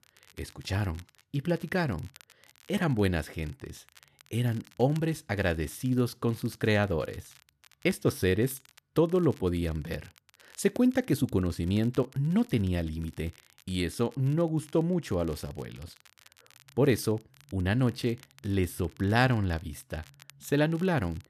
escucharon y platicaron. Eran buenas gentes. Eran hombres agradecidos con sus creadores. Estos seres todo lo podían ver. Se cuenta que su conocimiento no tenía límite y eso no gustó mucho a los abuelos. Por eso, una noche le soplaron la vista, se la nublaron